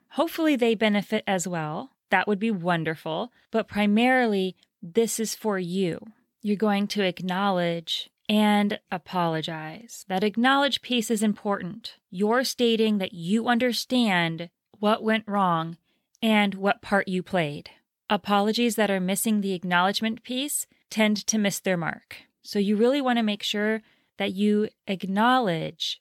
Hopefully, they benefit as well. That would be wonderful. But primarily, this is for you. You're going to acknowledge and apologize. That acknowledge piece is important. You're stating that you understand what went wrong and what part you played. Apologies that are missing the acknowledgement piece tend to miss their mark. So, you really want to make sure that you acknowledge